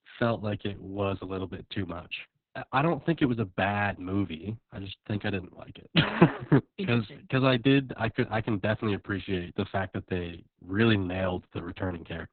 felt like it was a little bit too much i don't think it was a bad movie i just think i didn't like it because i did i could i can definitely appreciate the fact that they really nailed the returning